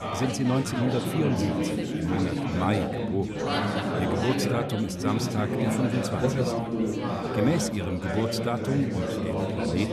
sind sie 1974 im Monat Mai geboren. Ihr Geburtsdatum ist Samstag der 25. Gemäß ihrem Geburtsdatum und den